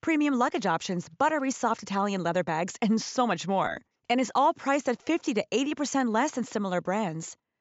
premium luggage options, buttery soft Italian leather bags, and so much more. And is all priced at 50 to 80% less than similar brands.